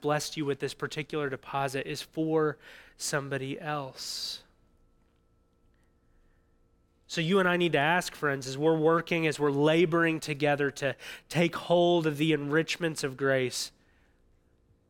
you with this particular deposit is for somebody else so you and i need to ask friends as we're working as we're laboring together to take hold of the enrichments of grace